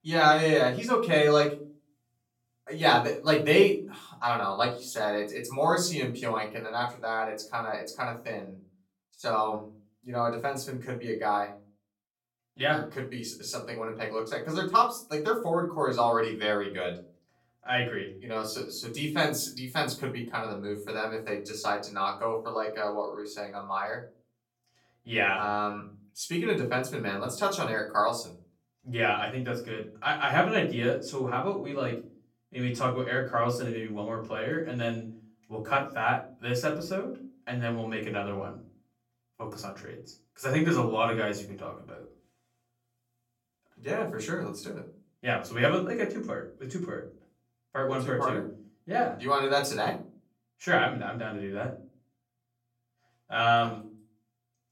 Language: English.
Yeah, yeah, yeah. He's okay. Like, yeah, they, like they. I don't know. Like you said, it's it's Morrissey and Pionk, and then after that, it's kind of it's kind of thin. So. You know, a defenseman could be a guy. Yeah, or it could be something Winnipeg looks at because their tops, like their forward core, is already very good. I agree. You know, so, so defense defense could be kind of the move for them if they decide to not go for like a, what were we saying on Meyer. Yeah. Um. Speaking of defenseman, man, let's touch on Eric Carlson. Yeah, I think that's good. I, I have an idea. So how about we like maybe talk about Eric Carlson and maybe one more player, and then we'll cut that this episode, and then we'll make another one. Focus on trades because I think there's a lot of guys you can talk about. Yeah, for sure. Let's do it. Yeah, so we have a, like a two part, a two part, part one, part two. Yeah, do you want to do that today? Sure, I'm I'm down to do that. Um, yeah.